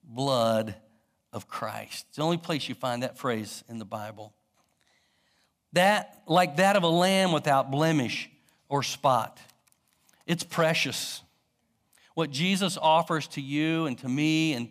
blood of Christ. It's the only place you find that phrase in the Bible. That, like that of a lamb without blemish or spot, it's precious. What Jesus offers to you and to me and